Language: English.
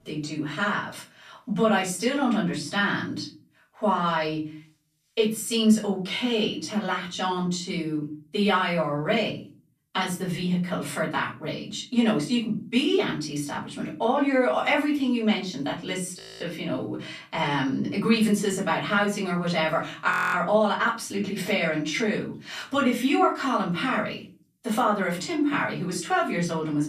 they do have but i still don't understand why it seems okay to latch on to the ira as the vehicle for that rage. You know, so you can be anti-establishment, all your everything you mentioned, that list of, you know, um, grievances about housing or whatever are all absolutely fair and true. But if you are Colin Parry, the father of Tim Parry who was 12 years old and was